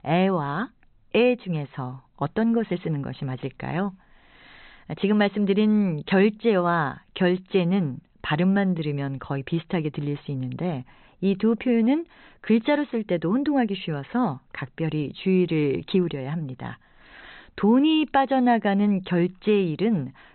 에와 에 중에서 어떤 것을 쓰는 것이 맞을까요? 지금 말씀드린 결제와 결제는 발음만 들으면 거의 비슷하게 들릴 수 있는데 이두 표현은 글자로 쓸 때도 혼동하기 쉬워서 각별히 주의를 기울여야 합니다. 돈이 빠져나가는 결제일은